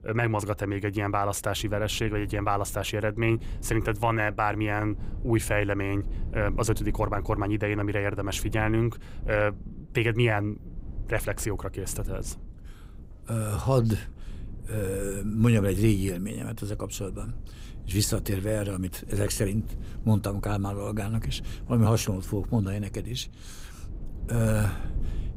megmozgat-e még egy ilyen választási veresség, vagy egy ilyen választási eredmény? Szerinted van-e bármilyen új fejlemény az ötödik Orbán kormány idején, amire érdemes figyelnünk? Téged milyen reflexiókra készített ez? Hadd mondjam, egy régi élményemet ezzel kapcsolatban. És visszatérve erre, amit ezek szerint mondtam Kálmár Valgának is, valami hasonlót fogok mondani neked is.